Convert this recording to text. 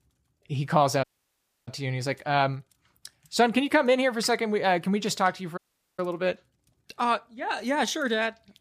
he calls out to you and he's like um son can you come in here for a second we uh, can we just talk to you for a little bit uh yeah yeah sure dad